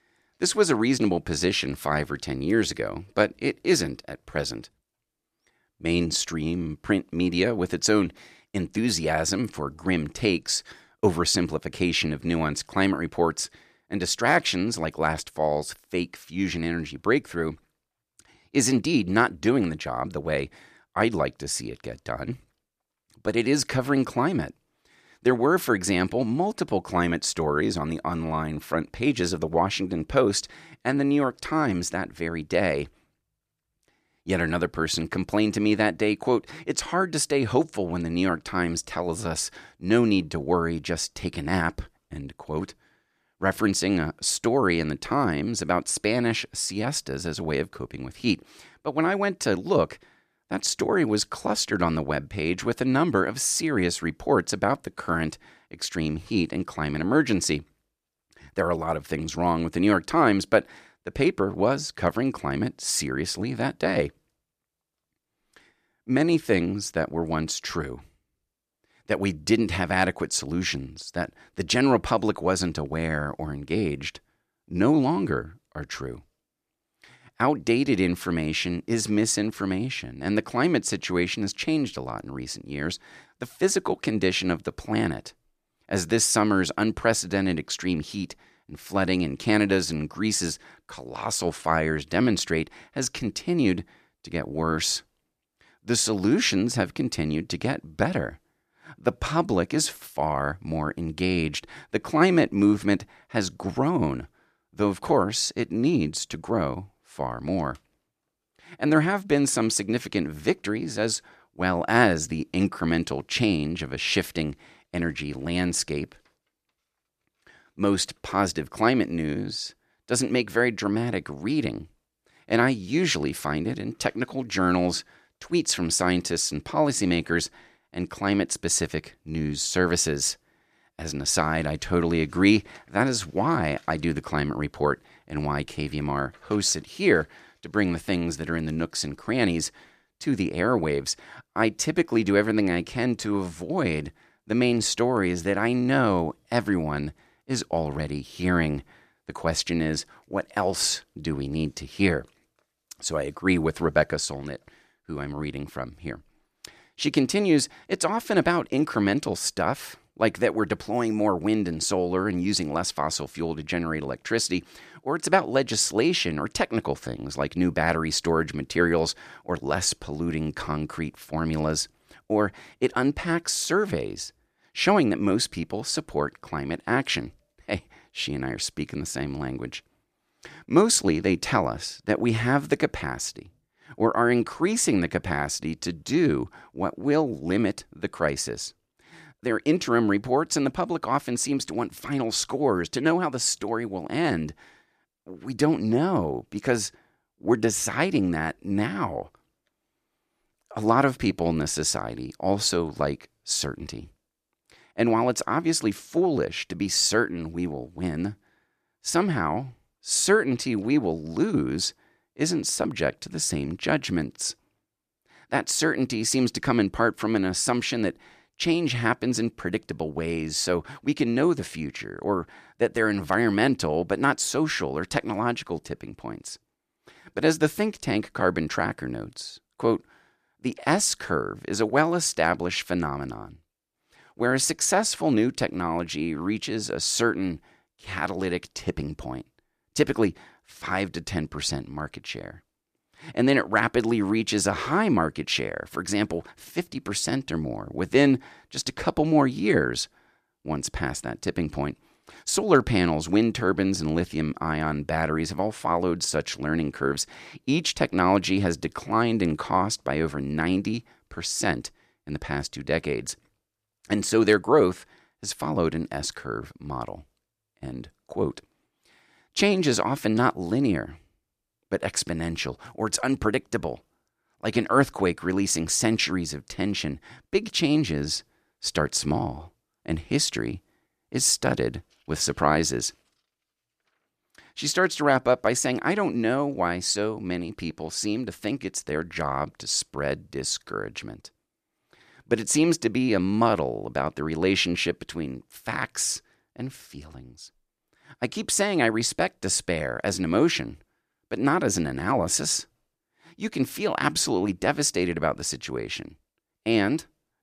this was a reasonable position five or ten years ago, but it isn't at present. Mainstream print media, with its own enthusiasm for grim takes, oversimplification of nuanced climate reports, and distractions like last fall's fake fusion energy breakthrough, is indeed not doing the job the way I'd like to see it get done, but it is covering climate. There were, for example, multiple climate stories on the online front pages of The Washington Post and The New York Times that very day. Yet another person complained to me that day, quote, It's hard to stay hopeful when The New York Times tells us no need to worry, just take a nap, end quote, referencing a story in The Times about Spanish siestas as a way of coping with heat. But when I went to look, that story was clustered on the web page with a number of serious reports about the current extreme heat and climate emergency. There are a lot of things wrong with the New York Times, but the paper was covering climate seriously that day. Many things that were once true, that we didn't have adequate solutions, that the general public wasn't aware or engaged, no longer are true. Outdated information is misinformation, and the climate situation has changed a lot in recent years. The physical condition of the planet, as this summer's unprecedented extreme heat and flooding in Canada's and Greece's colossal fires demonstrate, has continued to get worse. The solutions have continued to get better. The public is far more engaged. The climate movement has grown, though, of course, it needs to grow. Far more. And there have been some significant victories as well as the incremental change of a shifting energy landscape. Most positive climate news doesn't make very dramatic reading, and I usually find it in technical journals, tweets from scientists and policymakers, and climate specific news services. As an aside, I totally agree. That is why I do the climate report and why KVMR hosts it here, to bring the things that are in the nooks and crannies to the airwaves. I typically do everything I can to avoid the main stories that I know everyone is already hearing. The question is, what else do we need to hear? So I agree with Rebecca Solnit, who I'm reading from here. She continues, it's often about incremental stuff. Like that, we're deploying more wind and solar and using less fossil fuel to generate electricity. Or it's about legislation or technical things like new battery storage materials or less polluting concrete formulas. Or it unpacks surveys showing that most people support climate action. Hey, she and I are speaking the same language. Mostly, they tell us that we have the capacity or are increasing the capacity to do what will limit the crisis. Their interim reports, and the public often seems to want final scores to know how the story will end. We don't know because we're deciding that now. A lot of people in this society also like certainty. And while it's obviously foolish to be certain we will win, somehow certainty we will lose isn't subject to the same judgments. That certainty seems to come in part from an assumption that change happens in predictable ways so we can know the future or that they're environmental but not social or technological tipping points but as the think tank carbon tracker notes quote the S curve is a well established phenomenon where a successful new technology reaches a certain catalytic tipping point typically 5 to 10% market share and then it rapidly reaches a high market share, for example, 50% or more, within just a couple more years once past that tipping point. Solar panels, wind turbines, and lithium ion batteries have all followed such learning curves. Each technology has declined in cost by over 90% in the past two decades, and so their growth has followed an S-curve model. End quote. Change is often not linear. But exponential, or it's unpredictable. Like an earthquake releasing centuries of tension, big changes start small, and history is studded with surprises. She starts to wrap up by saying I don't know why so many people seem to think it's their job to spread discouragement. But it seems to be a muddle about the relationship between facts and feelings. I keep saying I respect despair as an emotion but not as an analysis. You can feel absolutely devastated about the situation and